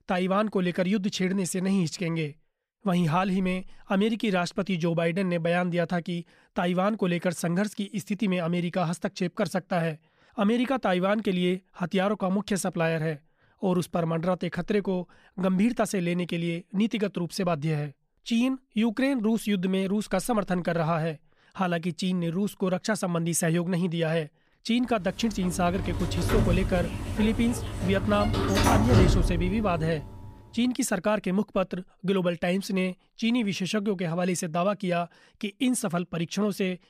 Taiwan को लेकर युद्ध छेड़ने से नहीं हिचकेंगे वहीं हाल ही में अमेरिकी राष्ट्रपति जो बाइडेन ने बयान दिया था कि ताइवान को लेकर संघर्ष की स्थिति में अमेरिका हस्तक्षेप कर सकता है अमेरिका ताइवान के लिए हथियारों का मुख्य सप्लायर है और उस पर मंडराते खतरे को गंभीरता से लेने के लिए नीतिगत रूप से बाध्य है चीन यूक्रेन रूस युद्ध में रूस का समर्थन कर रहा है हालांकि चीन ने रूस को रक्षा संबंधी सहयोग नहीं दिया है चीन का दक्षिण चीन सागर के कुछ हिस्सों को लेकर फिलीपींस वियतनाम और अन्य देशों से भी विवाद है चीन की सरकार के मुखपत्र ग्लोबल टाइम्स ने चीनी विशेषज्ञों के हवाले से दावा किया कि इन सफल परीक्षणों से